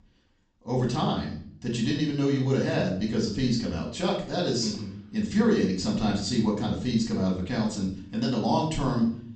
over time that you didn't even know you would have had because the fees come out. Chuck, that is mm-hmm. infuriating sometimes to see what kind of fees come out of accounts and and then the long term